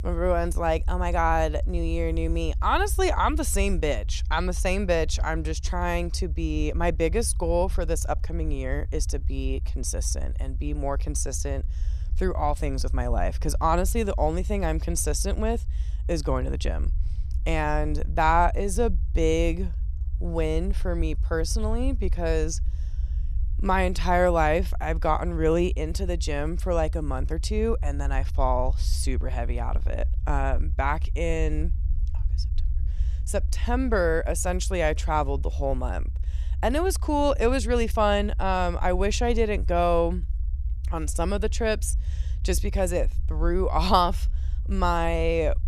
like, oh my God, new year, new me. Honestly, I'm the same bitch. I'm the same bitch. I'm just trying to be my biggest goal for this upcoming year is to be consistent and be more consistent through all things with my life. Because honestly, the only thing I'm consistent with is going to the gym. And that is a big win for me personally because my entire life i've gotten really into the gym for like a month or two and then i fall super heavy out of it um, back in august september september essentially i traveled the whole month and it was cool it was really fun um, i wish i didn't go on some of the trips just because it threw off my